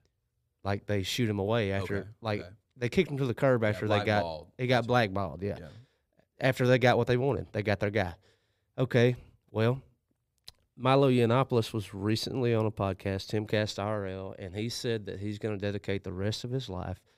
Like they shoot him away after, okay, like. Okay. They kicked him to the curb after yeah, they got they got blackballed. Yeah. yeah, after they got what they wanted, they got their guy. Okay, well, Milo Yiannopoulos was recently on a podcast, Tim Cast IRL, and he said that he's going to dedicate the rest of his life